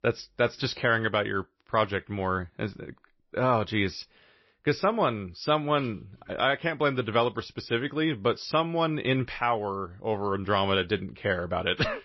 that's that's just caring about your. Project more. Oh, geez. Because someone, someone, I, I can't blame the developer specifically, but someone in power over Andromeda didn't care about it.